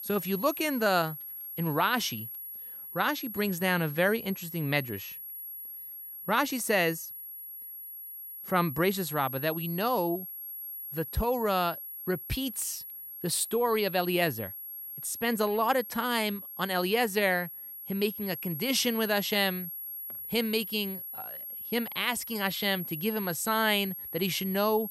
So if you look in the in Rashi, Rashi brings down a very interesting medrash. Rashi says. From Bracious Rabba, that we know, the Torah repeats the story of Eliezer. It spends a lot of time on Eliezer, him making a condition with Hashem, him making, uh, him asking Hashem to give him a sign that he should know